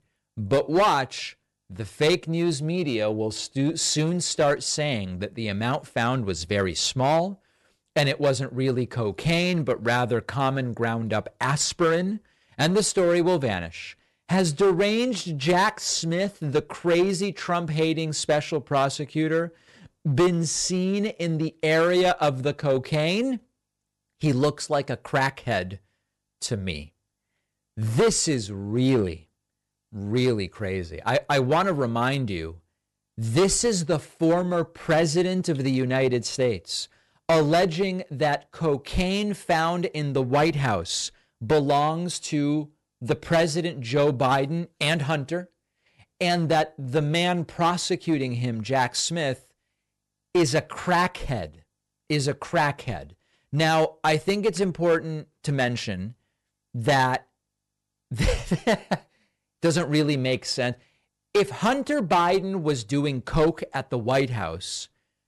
But watch, the fake news media will stu- soon start saying that the amount found was very small and it wasn't really cocaine but rather common ground up aspirin, and the story will vanish. Has deranged Jack Smith, the crazy Trump hating special prosecutor, been seen in the area of the cocaine? He looks like a crackhead to me. This is really, really crazy. I, I want to remind you this is the former president of the United States alleging that cocaine found in the White House belongs to the president joe biden and hunter and that the man prosecuting him jack smith is a crackhead is a crackhead now i think it's important to mention that, that doesn't really make sense if hunter biden was doing coke at the white house